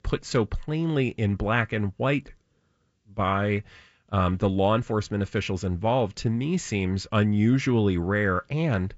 put so plainly in black and white by um, the law enforcement officials involved to me seems unusually rare and